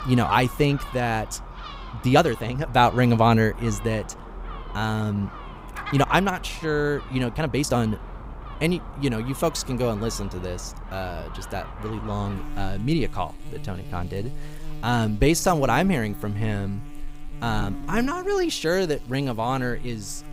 you know, I think that the other thing about Ring of Honor is that. Um, you know, I'm not sure, you know, kind of based on any, you know, you folks can go and listen to this uh just that really long uh media call that Tony Khan did. Um based on what I'm hearing from him, um I'm not really sure that Ring of Honor is uh,